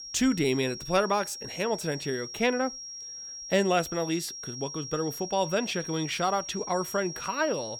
to Damien at the Platter Box in Hamilton, Ontario, Canada. And last but not least, because what goes better with football than chicken wings? Shout out to our friend Kyle